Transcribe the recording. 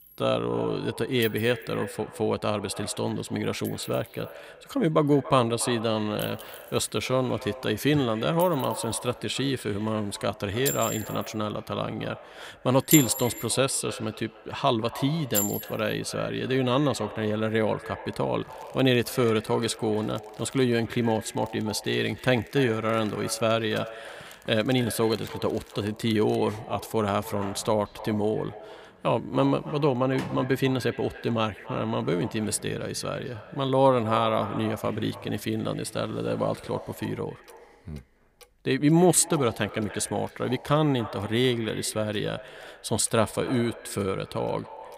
och det tar evigheter att få ett arbetstillstånd hos Migrationsverket. Så kan vi bara gå på andra sidan Östersjön och titta i Finland. Där har de alltså en strategi för hur man ska attrahera internationella talanger. Man har tillståndsprocesser som är typ halva tiden mot vad det är i Sverige. Det är ju en annan sak när det gäller realkapital. Jag var nere i ett företag i Skåne. De skulle göra en klimatsmart investering. Tänkte göra den då i Sverige. Men insåg att det skulle ta åtta till tio år att få det här från start till mål. Ja, men vadå? Man, är, man befinner sig på 80 marknader. Man behöver inte investera i Sverige. Man lade den här nya fabriken i Finland istället. det var allt klart på fyra år. Mm. Det, vi måste börja tänka mycket smartare. Vi kan inte ha regler i Sverige som straffar ut företag